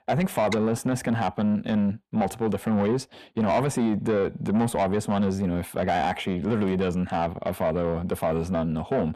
i think fatherlessness can happen in multiple different ways you know obviously the the most obvious one is you know if a guy actually literally doesn't have a father or the father's not in the home